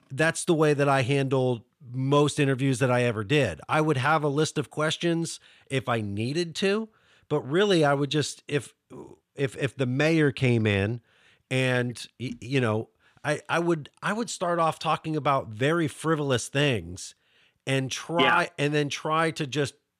that's the way that I handled most interviews that I ever did. I would have a list of questions if I needed to, but really I would just if if if the mayor came in and you know I, I would i would start off talking about very frivolous things and try yeah. and then try to just